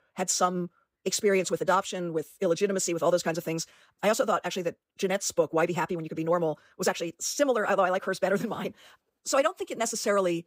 had some experience with adoption with illegitimacy with all those kinds of things i also thought actually that jeanette's book why be happy when you could be normal was actually similar although i like hers better than mine so i don't think it necessarily